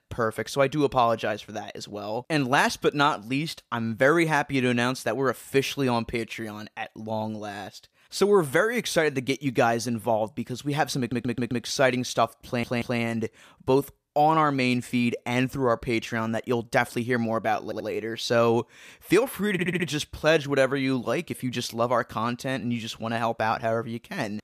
perfect so i do apologize for that as well and last but not least i'm very happy to announce that we're officially on patreon at long last so, we're very excited to get you guys involved because we have some exciting stuff planned both on our main feed and through our Patreon that you'll definitely hear more about later. So, feel free to just pledge whatever you like if you just love our content and you just want to help out however you can.